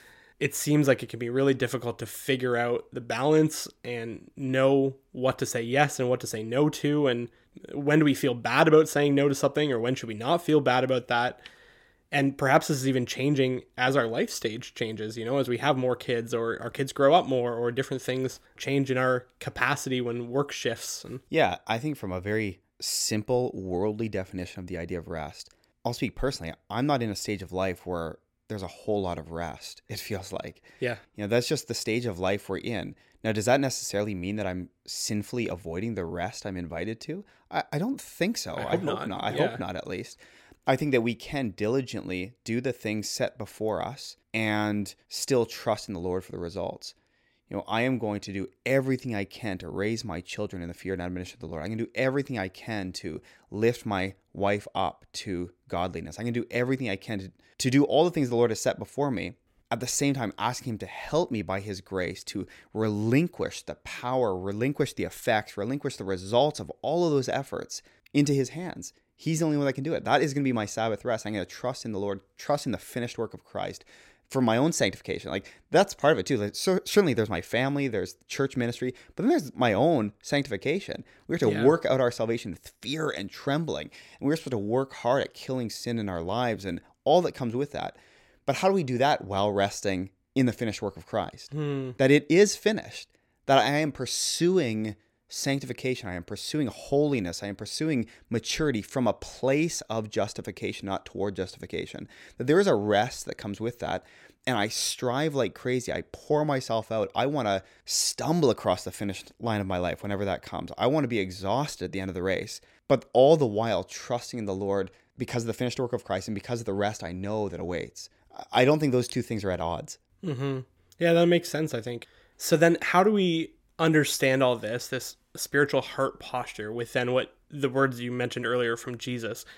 it seems like it can be really difficult to figure out the balance and know what to say yes and what to say no to. And when do we feel bad about saying no to something or when should we not feel bad about that? And perhaps this is even changing as our life stage changes, you know, as we have more kids or our kids grow up more or different things change in our capacity when work shifts. And- yeah, I think from a very simple, worldly definition of the idea of rest, I'll speak personally. I'm not in a stage of life where there's a whole lot of rest, it feels like. Yeah. You know, that's just the stage of life we're in. Now, does that necessarily mean that I'm sinfully avoiding the rest I'm invited to? I, I don't think so. I hope, I hope not. not. I yeah. hope not, at least. I think that we can diligently do the things set before us and still trust in the Lord for the results. You know, I am going to do everything I can to raise my children in the fear and admonition of the Lord. I can do everything I can to lift my wife up to godliness. I can do everything I can to, to do all the things the Lord has set before me at the same time asking him to help me by his grace to relinquish the power, relinquish the effects, relinquish the results of all of those efforts into his hands. He's the only one that can do it. That is going to be my Sabbath rest. I'm going to trust in the Lord, trust in the finished work of Christ for my own sanctification. Like, that's part of it, too. Like, so, certainly, there's my family, there's church ministry, but then there's my own sanctification. We have to yeah. work out our salvation with fear and trembling. And we're supposed to work hard at killing sin in our lives and all that comes with that. But how do we do that while resting in the finished work of Christ? Hmm. That it is finished, that I am pursuing sanctification. I am pursuing holiness. I am pursuing maturity from a place of justification, not toward justification. That there is a rest that comes with that. And I strive like crazy. I pour myself out. I want to stumble across the finished line of my life whenever that comes. I want to be exhausted at the end of the race, but all the while trusting in the Lord because of the finished work of Christ and because of the rest I know that awaits. I don't think those two things are at odds. Mm-hmm. Yeah, that makes sense, I think. So then how do we understand all this, this Spiritual heart posture within what the words you mentioned earlier from Jesus,